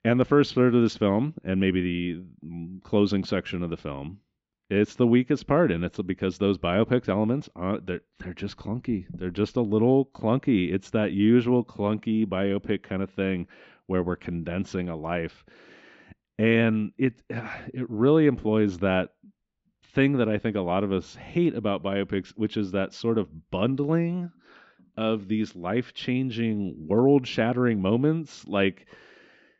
and the first third of this film, and maybe the closing section of the film it's the weakest part and it's because those biopics elements are they're, they're just clunky they're just a little clunky it's that usual clunky biopic kind of thing where we're condensing a life and it it really employs that thing that i think a lot of us hate about biopics which is that sort of bundling of these life-changing world-shattering moments like